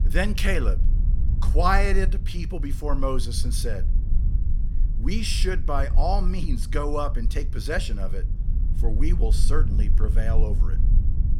Then Caleb quieted the people before Moses and said, We should by all means go up and take possession of it, for we will certainly prevail over it.